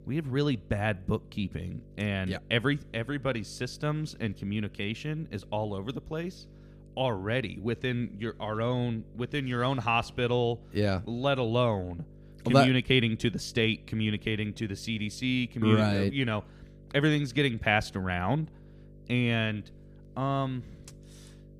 we have really bad bookkeeping and yep. every everybody's systems and communication is all over the place already within your our own within your own hospital yeah. let alone well, communicating that, to the state communicating to the CDC right. you know everything's getting passed around and um